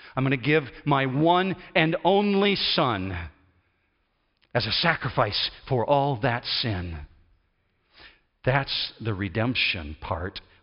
I'm going to give my one and only son as a sacrifice for all that sin that's the redemption part